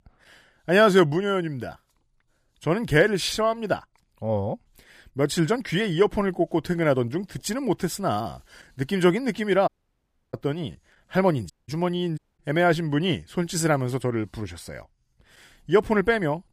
문효연입니다. 저는 개를 싫어합니다. 어 며칠 전 귀에 이어폰을 꽂고 퇴근하던 중 듣지는 못했으나 느낌적인 느낌이라 돌아봤더니 할머니인지 아주머니인지 애매하신 분이 손짓을 하면서 저를 부르셨어요. 이어폰을 빼며